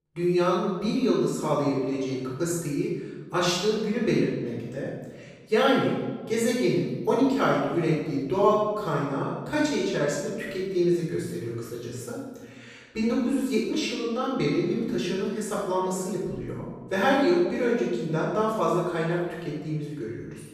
dünyanın bir yılda sağlayabileceği kapasiteyi aştığı günü belirtmekte. Yani gezegenin 12 ayda ürettiği doğal kaynağı kaç ay içerisinde tükettiğimizi gösteriyor kısacası. 1970 yılından beri limit aşımı hesaplanması yapılıyor ve her yıl bir öncekinden daha fazla kaynak tükettiğimizi görüyoruz.